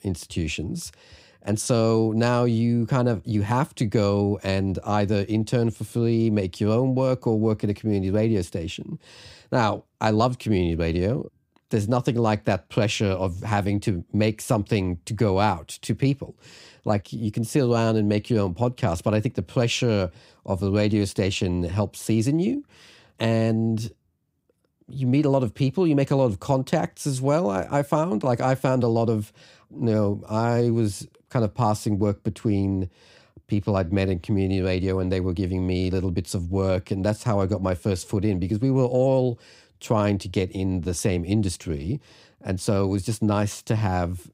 institutions. And so now you kind of you have to go and either intern for free, make your own work or work at a community radio station. Now, I love community radio. There's nothing like that pressure of having to make something to go out to people. Like you can sit around and make your own podcast, but I think the pressure of a radio station helps season you, and you meet a lot of people. You make a lot of contacts as well. I, I found, like I found, a lot of, you know, I was kind of passing work between people I'd met in community radio, and they were giving me little bits of work, and that's how I got my first foot in because we were all trying to get in the same industry and so it was just nice to have